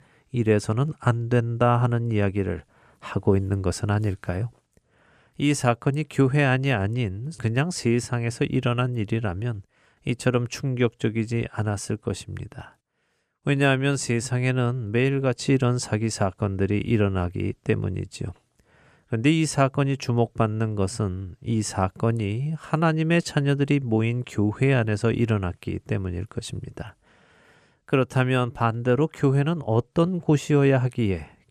이래서는 안 된다 하는 이야기를 하고 있는 것은 아닐까요? 이 사건이 교회안이 아닌 그냥 세상에서 일어난 일이라면 이처럼 충격적이지 않았을 것입니다. 왜냐하면 세상에는 매일같이 이런 사기사건들이 일어나기 때문이지요. 근데 이 사건이 주목받는 것은 이 사건이 하나님의 자녀들이 모인 교회 안에서 일어났기 때문일 것입니다. 그렇다면 반대로 교회는 어떤 곳이어야 하기에